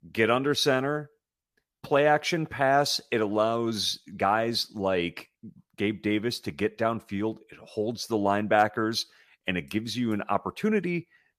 Get under center. Play action pass. It allows guys like Gabe Davis to get downfield. It holds the linebackers and it gives you an opportunity